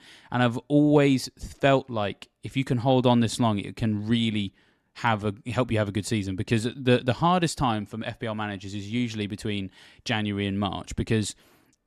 and i've always felt like if you can hold on this long it can really have a help you have a good season because the the hardest time for fbl managers is usually between january and march because